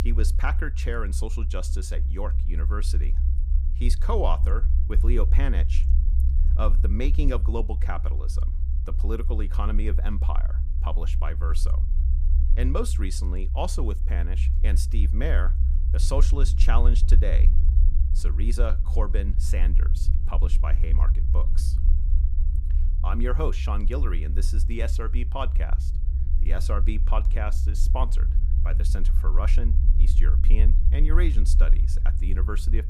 he was Packer Chair in Social Justice at York University. He's co-author with Leo Panitch of The Making of Global Capitalism, The Political Economy of Empire, published by Verso. And most recently, also with Panitch and Steve Mayer, The Socialist Challenge Today, Syriza Corbin Sanders, published by Haymarket Books. I'm your host, Sean Gillery, and this is the SRB Podcast. The SRB Podcast is sponsored by the Center for Russian, East European, and Eurasian Studies at the University of